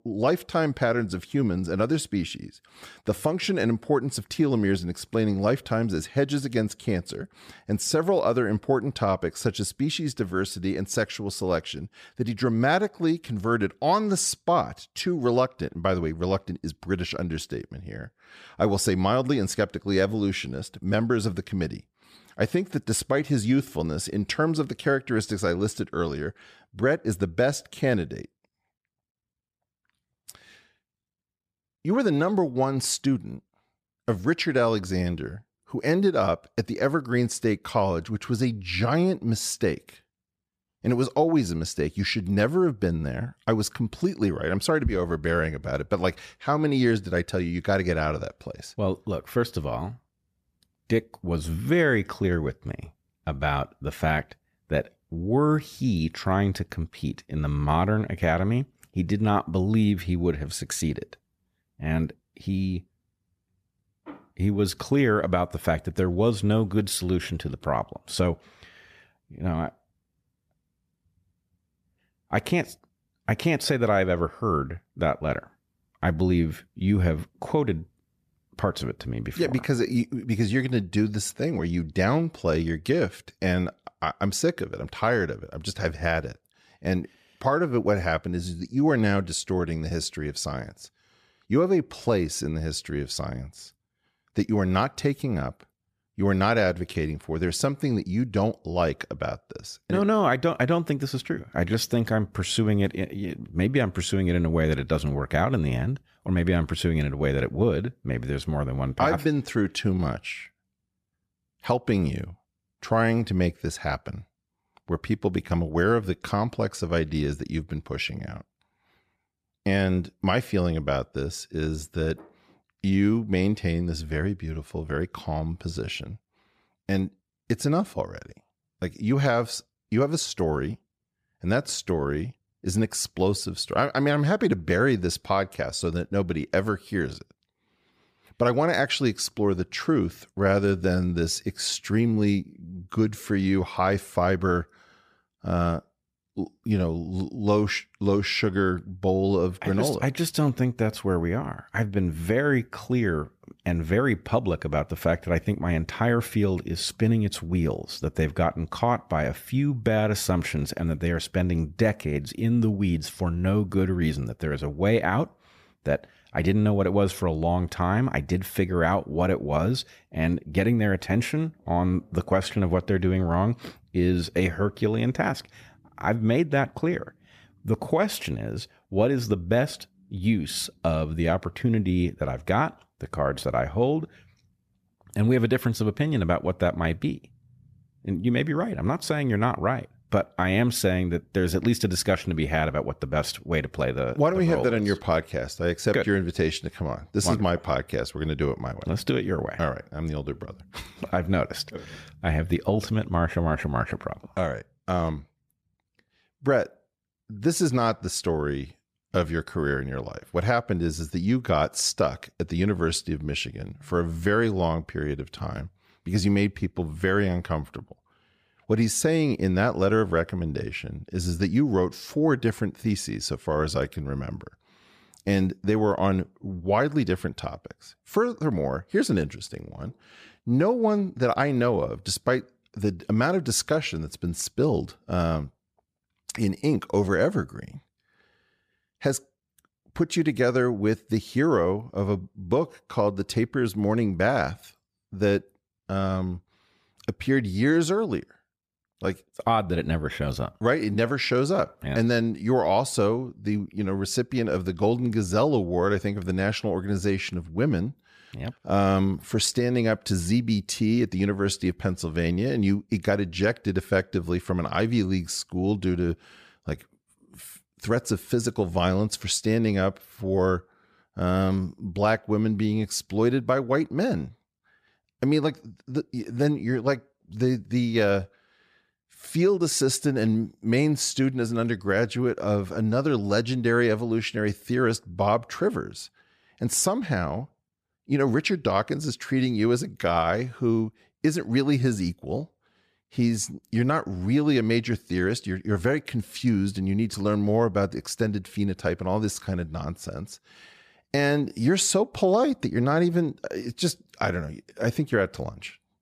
lifetime patterns of humans and other species, the function and importance of telomeres in explaining lifetimes as hedges against cancer, and several other important topics such as species diversity and sexual selection that he dramatically converted on the spot to reluctant, and by the way, reluctant is British understatement here. I will say mildly and skeptically evolutionist, members of the committee. I think that despite his youthfulness in terms of the characteristics I listed earlier, Brett is the best candidate. You were the number 1 student of Richard Alexander who ended up at the Evergreen State College, which was a giant mistake. And it was always a mistake you should never have been there. I was completely right. I'm sorry to be overbearing about it, but like how many years did I tell you you got to get out of that place? Well, look, first of all, Dick was very clear with me about the fact that were he trying to compete in the modern academy he did not believe he would have succeeded and he he was clear about the fact that there was no good solution to the problem so you know I, I can't I can't say that I've ever heard that letter I believe you have quoted Parts of it to me before, yeah, because it, you, because you're going to do this thing where you downplay your gift, and I, I'm sick of it. I'm tired of it. I'm just I've had it. And part of it, what happened is, is that you are now distorting the history of science. You have a place in the history of science that you are not taking up you are not advocating for there's something that you don't like about this and no no i don't i don't think this is true i just think i'm pursuing it in, maybe i'm pursuing it in a way that it doesn't work out in the end or maybe i'm pursuing it in a way that it would maybe there's more than one path i've been through too much helping you trying to make this happen where people become aware of the complex of ideas that you've been pushing out and my feeling about this is that you maintain this very beautiful very calm position and it's enough already like you have you have a story and that story is an explosive story i, I mean i'm happy to bury this podcast so that nobody ever hears it but i want to actually explore the truth rather than this extremely good for you high fiber uh you know l- low sh- low sugar bowl of granola I just, I just don't think that's where we are I've been very clear and very public about the fact that I think my entire field is spinning its wheels that they've gotten caught by a few bad assumptions and that they are spending decades in the weeds for no good reason that there is a way out that I didn't know what it was for a long time I did figure out what it was and getting their attention on the question of what they're doing wrong is a herculean task i've made that clear the question is what is the best use of the opportunity that i've got the cards that i hold and we have a difference of opinion about what that might be and you may be right i'm not saying you're not right but i am saying that there's at least a discussion to be had about what the best way to play the why don't the we have is. that on your podcast i accept Good. your invitation to come on this Wonderful. is my podcast we're going to do it my way let's do it your way all right i'm the older brother i've noticed okay. i have the ultimate marshall marshall marshall problem all right um Brett, this is not the story of your career in your life. What happened is, is that you got stuck at the university of Michigan for a very long period of time because you made people very uncomfortable. What he's saying in that letter of recommendation is, is that you wrote four different theses so far as I can remember, and they were on widely different topics. Furthermore, here's an interesting one. No one that I know of, despite the amount of discussion that's been spilled, um, in ink over Evergreen has put you together with the hero of a book called *The Taper's Morning Bath* that um, appeared years earlier. Like it's odd that it never shows up, right? It never shows up. Yeah. And then you're also the you know recipient of the Golden Gazelle Award, I think, of the National Organization of Women. Yep. Um, for standing up to ZBT at the University of Pennsylvania, and you, it got ejected effectively from an Ivy League school due to like f- threats of physical violence for standing up for um, black women being exploited by white men. I mean, like the, then you're like the the uh, field assistant and main student as an undergraduate of another legendary evolutionary theorist, Bob Trivers, and somehow. You know, Richard Dawkins is treating you as a guy who isn't really his equal. He's you're not really a major theorist. You're you're very confused and you need to learn more about the extended phenotype and all this kind of nonsense. And you're so polite that you're not even it's just I don't know. I think you're out to lunch.